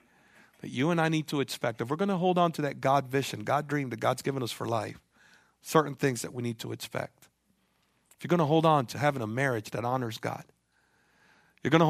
you and I need to expect. If we're gonna hold on to that God vision, God dream that God's given us for life, certain things that we need to expect. If you're gonna hold on to having a marriage that honors God, you're gonna